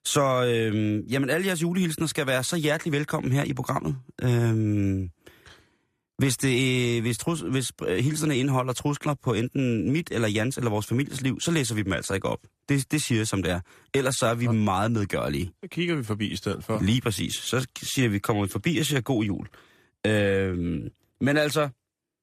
Så øh, jamen, alle jeres julehilsener skal være så hjertelig velkommen her i programmet. Øh, hvis det hvis, trus, hvis indeholder truskler på enten mit eller Jans eller vores families liv, så læser vi dem altså ikke op. Det, det siger jeg, som det er. Ellers så er vi så. meget medgørlige. Så kigger vi forbi i stedet for. Lige præcis. Så siger vi, kommer vi forbi og siger god jul. Øh, men altså,